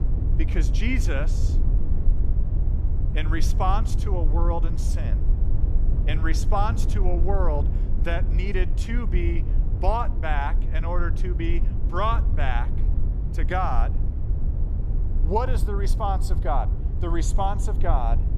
Because Jesus, in response to a world in sin, in response to a world that needed to be bought back in order to be brought back to God, what is the response of God? The response of God